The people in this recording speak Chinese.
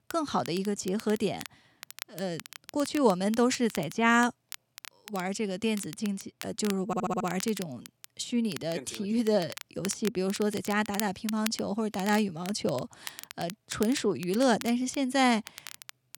更好的一个结合点。呃，过去我们都是在家玩这个电子竞技，呃，就是玩这种。虚拟的体育的游戏，比如说在家打打乒乓球或者打打羽毛球，呃，纯属娱乐。但是现在